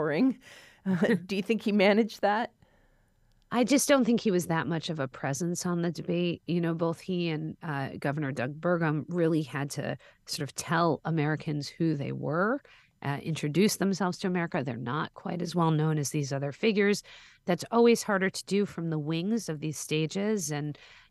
Uh, do you think he managed that? I just don't think he was that much of a presence on the debate. You know, both he and uh, Governor Doug Burgum really had to sort of tell Americans who they were. Uh, introduce themselves to America. They're not quite as well known as these other figures. That's always harder to do from the wings of these stages. And